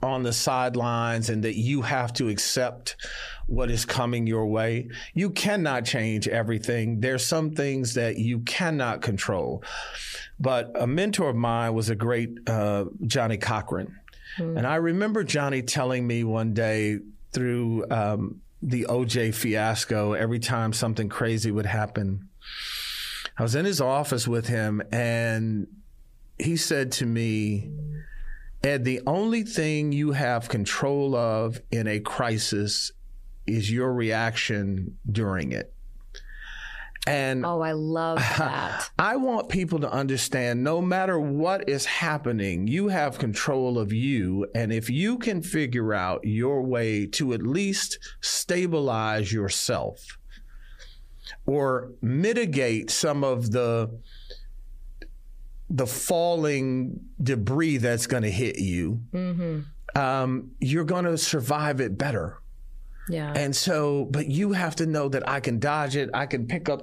on the sidelines and that you have to accept what is coming your way you cannot change everything there's some things that you cannot control but a mentor of mine was a great uh, johnny cochran mm. and i remember johnny telling me one day through um, the oj fiasco every time something crazy would happen i was in his office with him and he said to me ed the only thing you have control of in a crisis is your reaction during it and oh i love that i want people to understand no matter what is happening you have control of you and if you can figure out your way to at least stabilize yourself or mitigate some of the, the falling debris that's going to hit you mm-hmm. um, you're going to survive it better yeah and so but you have to know that i can dodge it i can pick up